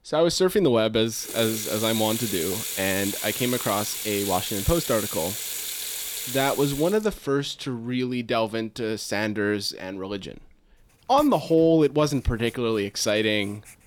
So, I was surfing the web as, as, as I'm wont to do, and I came across a Washington Post article that was one of the first to really delve into Sanders and religion. On the whole, it wasn't particularly exciting.